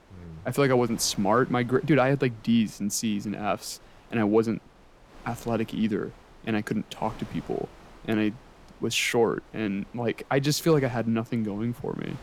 I feel like I wasn't smart. my dude, I had like D's and C's and F's, and I wasn't athletic either, and I couldn't talk to people, and I was short, and like I just feel like I had nothing going for me.